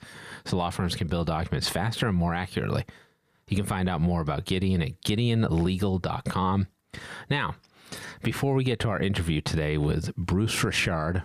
so law firms can build documents faster and more accurately. You can find out more about Gideon at gideonlegal.com. Now, before we get to our interview today with Bruce Richard,